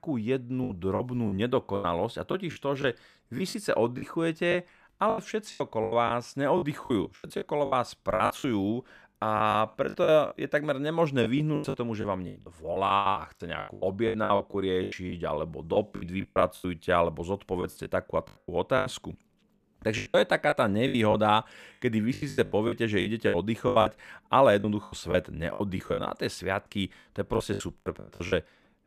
jednu drobnú nedokonalosť a totiž to, že vy síce oddychujete, ale všetci okolo vás neoddychujú, všetci okolo vás pracujú a preto je takmer nemožné vyhnúť sa tomu, že vám niekto volá, chce nejakú objednávku riešiť alebo dopyt vypracujte alebo zodpovedzte takú a takú otázku. Takže to je taká tá nevýhoda, kedy vy si si poviete, že idete oddychovať, ale jednoducho svet neoddychuje. No a tie sviatky, to je proste super, pretože